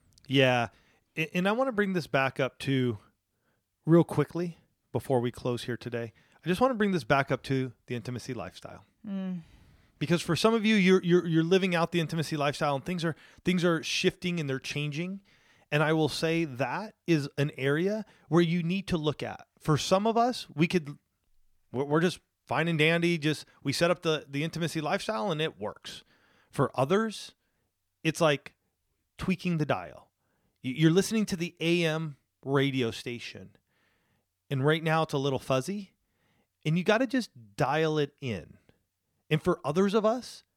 yeah and I want to bring this back up to real quickly before we close here today I just want to bring this back up to the intimacy lifestyle mm. because for some of you you're you're you're living out the intimacy lifestyle and things are things are shifting and they're changing and I will say that is an area where you need to look at for some of us we could we're just Fine and dandy, just we set up the, the intimacy lifestyle and it works. For others, it's like tweaking the dial. You're listening to the AM radio station, and right now it's a little fuzzy, and you got to just dial it in. And for others of us,